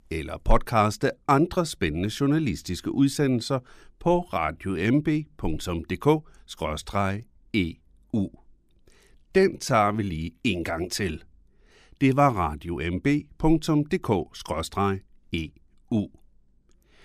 eller podcaste andre spændende journalistiske udsendelser på radiomb.dk-eu. Den tager vi lige en gang til det var radiomb.dk-eu.